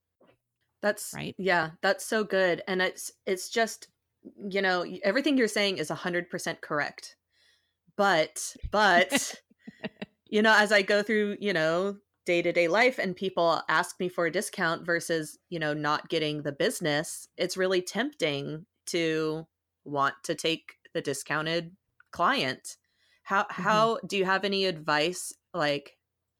that's right yeah that's so good and it's it's just you know everything you're saying is 100% correct but but you know as i go through you know day-to-day life and people ask me for a discount versus you know not getting the business it's really tempting to want to take the discounted client how mm-hmm. how do you have any advice like